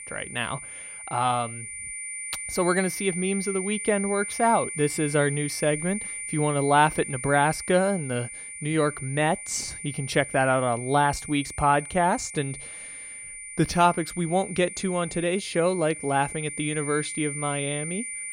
right now. Um, so, we're going to see if Memes of the Weekend works out. This is our new segment. If you want to laugh at Nebraska and the New York Mets, you can check that out on last week's podcast. And the topics we won't get to on today's show, like laughing at the University of Miami